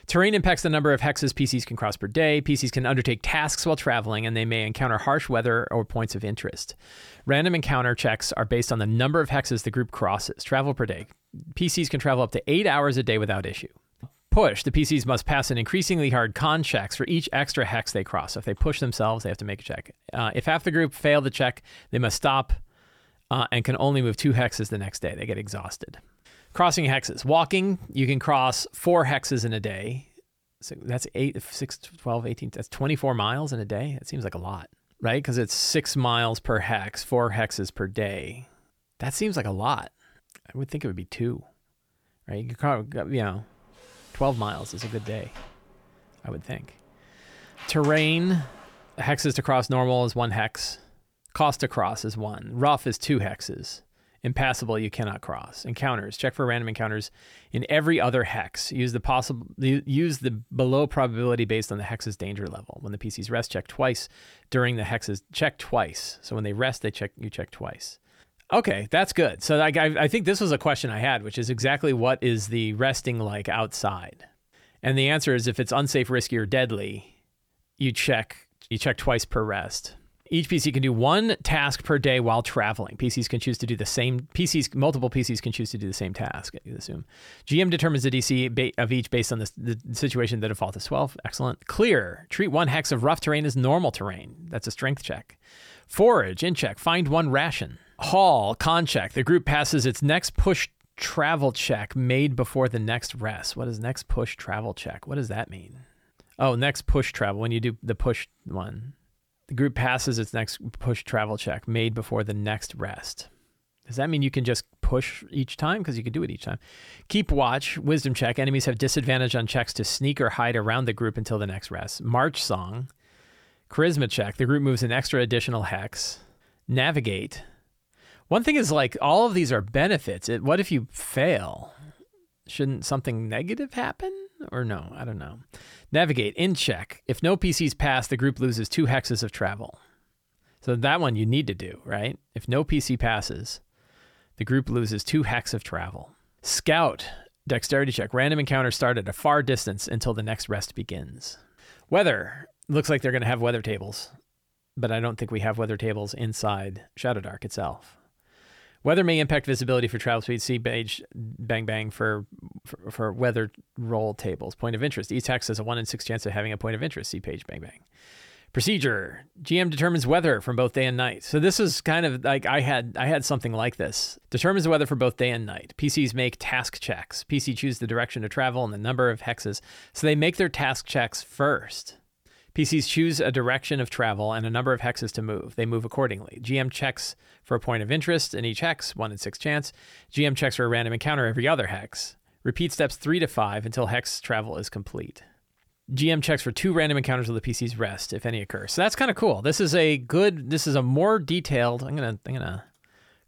terrain impacts the number of hexes pcs can cross per day pcs can undertake tasks while traveling and they may encounter harsh weather or points of interest random encounter checks are based on the number of hexes the group crosses travel per day pcs can travel up to eight hours a day without issue push the pcs must pass an in increasingly hard con checks for each extra hex they cross so if they push themselves they have to make a check uh, if half the group fail the check they must stop uh, and can only move two hexes the next day they get exhausted crossing hexes walking you can cross four hexes in a day so that's 8 6 12 18 that's 24 miles in a day that seems like a lot right because it's six miles per hex four hexes per day that seems like a lot i would think it would be two right you could probably, you know Twelve miles is a good day, I would think. Terrain hexes to cross: normal is one hex, cost to cross is one. Rough is two hexes. Impassable, you cannot cross. Encounters: check for random encounters in every other hex. Use the possible. Use the below probability based on the hex's danger level. When the PCs rest, check twice during the hexes. Check twice. So when they rest, they check. You check twice. Okay, that's good. So I, I think this was a question I had, which is exactly what is the resting like outside? And the answer is if it's unsafe, risky or deadly, you check you check twice per rest. Each PC can do one task per day while traveling. PCs can choose to do the same PCs multiple PCs can choose to do the same task, I assume. GM determines the DC of each based on the, the situation that default is 12. Excellent. Clear. Treat one hex of rough terrain as normal terrain. That's a strength check. Forage in check, find one ration. Hall, con check. The group passes its next push travel check made before the next rest. What is next push travel check? What does that mean? Oh next push travel when you do the push one. The group passes its next push travel check made before the next rest. Does that mean you can just push each time? Because you can do it each time. Keep watch. Wisdom check. Enemies have disadvantage on checks to sneak or hide around the group until the next rest. March song. Charisma check. The group moves an extra additional hex. Navigate. One thing is, like, all of these are benefits. It, what if you fail? Shouldn't something negative happen? Or no, I don't know. Navigate, in check. If no PCs pass, the group loses two hexes of travel. So that one you need to do, right? If no PC passes, the group loses two hexes of travel. Scout, dexterity check. Random encounter start at a far distance until the next rest begins. Weather, looks like they're gonna have weather tables, but I don't think we have weather tables inside Shadow Dark itself. Weather may impact visibility for travel. speed. See page bang bang for, for for weather roll tables. Point of interest. Each hex has a one in six chance of having a point of interest. See page bang bang. Procedure: GM determines weather from both day and night. So this is kind of like I had I had something like this. Determines the weather for both day and night. PCs make task checks. PC choose the direction to travel and the number of hexes. So they make their task checks first. PCs choose a direction of travel and a number of hexes to move. They move accordingly. GM checks for a point of interest in each hex, one in six chance. GM checks for a random encounter every other hex. Repeat steps three to five until hex travel is complete. GM checks for two random encounters of the PCs rest, if any occur. So that's kind of cool. This is a good, this is a more detailed, I'm gonna I'm gonna